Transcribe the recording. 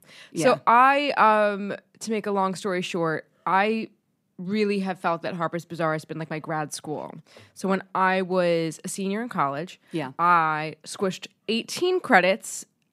So, I, um, to make a long story short, I really have felt that Harper's Bazaar has been like my grad school. So, when I was a senior in college, yeah. I squished 18 credits.